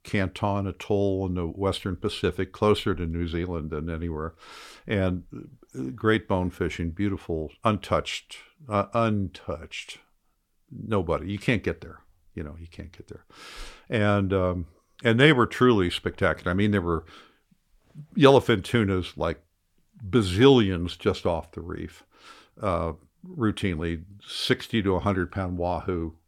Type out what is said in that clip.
canton atoll in the western pacific closer to new zealand than anywhere and great bone fishing, beautiful, untouched, uh, untouched. nobody you can't get there, you know you can't get there and um, and they were truly spectacular. I mean, there were yellowfin tunas like bazillions just off the reef, uh, routinely, sixty to hundred pound wahoo